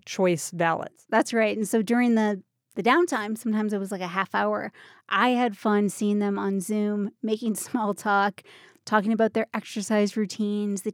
choice ballots. That's right. And so, during the the downtime sometimes it was like a half hour. I had fun seeing them on Zoom, making small talk, talking about their exercise routines, the